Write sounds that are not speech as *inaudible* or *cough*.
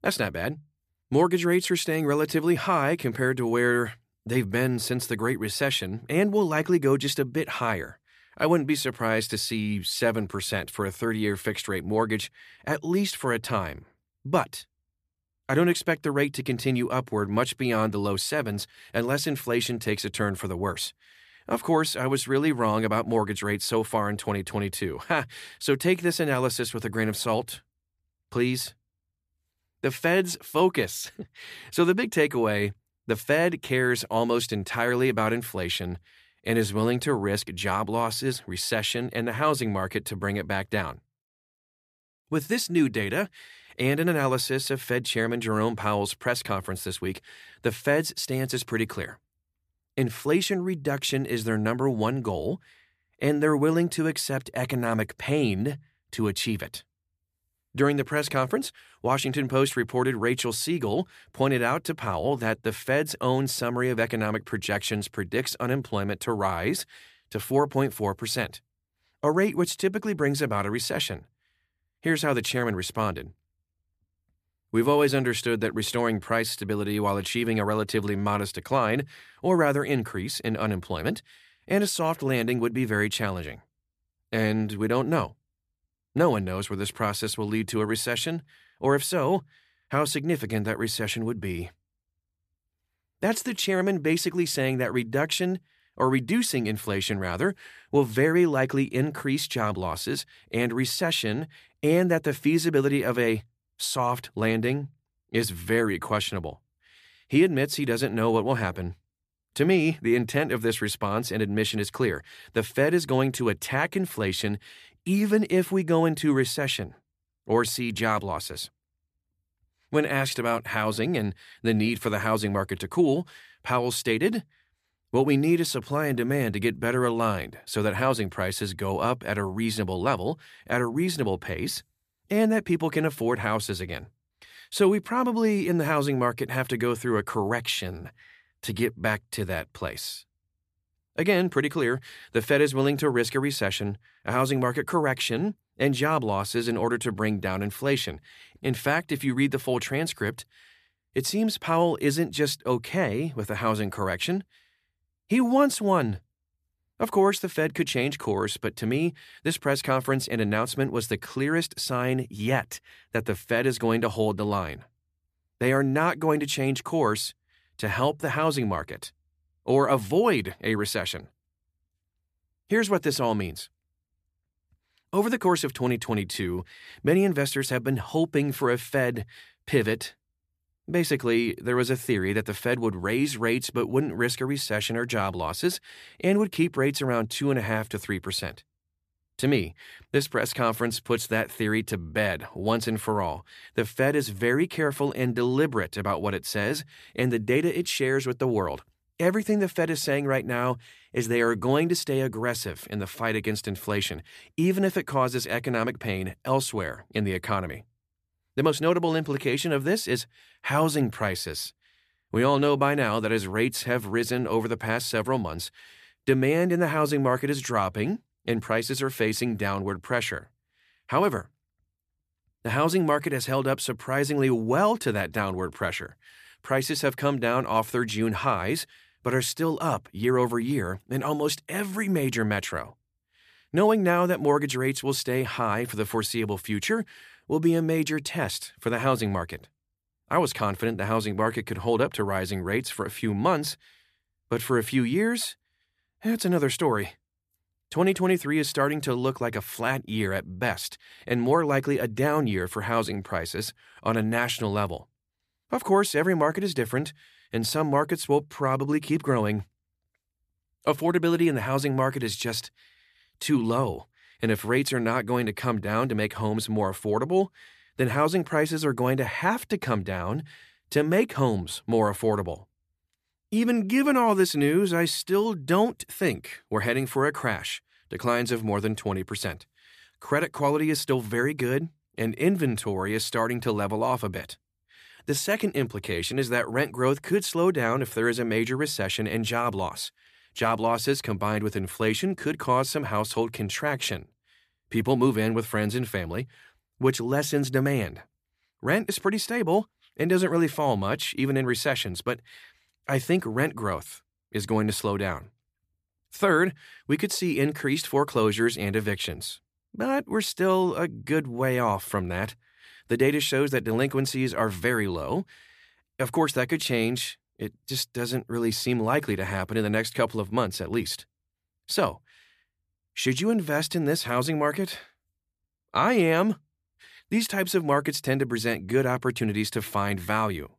That's not bad. Mortgage rates are staying relatively high compared to where they've been since the Great Recession and will likely go just a bit higher. I wouldn't be surprised to see 7% for a 30 year fixed rate mortgage, at least for a time. But I don't expect the rate to continue upward much beyond the low 7s unless inflation takes a turn for the worse. Of course, I was really wrong about mortgage rates so far in 2022. Ha, so take this analysis with a grain of salt, please. The Fed's focus. *laughs* so, the big takeaway the Fed cares almost entirely about inflation and is willing to risk job losses, recession, and the housing market to bring it back down. With this new data and an analysis of Fed Chairman Jerome Powell's press conference this week, the Fed's stance is pretty clear. Inflation reduction is their number one goal, and they're willing to accept economic pain to achieve it. During the press conference, Washington Post reported Rachel Siegel pointed out to Powell that the Fed's own summary of economic projections predicts unemployment to rise to 4.4%, a rate which typically brings about a recession. Here's how the chairman responded we've always understood that restoring price stability while achieving a relatively modest decline or rather increase in unemployment and a soft landing would be very challenging and we don't know no one knows where this process will lead to a recession or if so how significant that recession would be. that's the chairman basically saying that reduction or reducing inflation rather will very likely increase job losses and recession and that the feasibility of a. Soft landing is very questionable. He admits he doesn't know what will happen. To me, the intent of this response and admission is clear the Fed is going to attack inflation even if we go into recession or see job losses. When asked about housing and the need for the housing market to cool, Powell stated What well, we need is supply and demand to get better aligned so that housing prices go up at a reasonable level, at a reasonable pace. And that people can afford houses again. So, we probably in the housing market have to go through a correction to get back to that place. Again, pretty clear the Fed is willing to risk a recession, a housing market correction, and job losses in order to bring down inflation. In fact, if you read the full transcript, it seems Powell isn't just okay with a housing correction, he wants one. Of course, the Fed could change course, but to me, this press conference and announcement was the clearest sign yet that the Fed is going to hold the line. They are not going to change course to help the housing market or avoid a recession. Here's what this all means Over the course of 2022, many investors have been hoping for a Fed pivot basically there was a theory that the fed would raise rates but wouldn't risk a recession or job losses and would keep rates around 2.5 to 3 percent to me this press conference puts that theory to bed once and for all the fed is very careful and deliberate about what it says and the data it shares with the world everything the fed is saying right now is they are going to stay aggressive in the fight against inflation even if it causes economic pain elsewhere in the economy the most notable implication of this is housing prices. We all know by now that as rates have risen over the past several months, demand in the housing market is dropping and prices are facing downward pressure. However, the housing market has held up surprisingly well to that downward pressure. Prices have come down off their June highs, but are still up year over year in almost every major metro. Knowing now that mortgage rates will stay high for the foreseeable future will be a major test for the housing market. I was confident the housing market could hold up to rising rates for a few months, but for a few years, that's another story. 2023 is starting to look like a flat year at best, and more likely a down year for housing prices on a national level. Of course, every market is different, and some markets will probably keep growing. Affordability in the housing market is just too low, and if rates are not going to come down to make homes more affordable, then housing prices are going to have to come down to make homes more affordable. Even given all this news, I still don't think we're heading for a crash, declines of more than 20%. Credit quality is still very good, and inventory is starting to level off a bit. The second implication is that rent growth could slow down if there is a major recession and job loss. Job losses combined with inflation could cause some household contraction. People move in with friends and family, which lessens demand. Rent is pretty stable and doesn't really fall much, even in recessions, but I think rent growth is going to slow down. Third, we could see increased foreclosures and evictions, but we're still a good way off from that. The data shows that delinquencies are very low. Of course, that could change. It just doesn't really seem likely to happen in the next couple of months, at least. So, should you invest in this housing market? I am. These types of markets tend to present good opportunities to find value.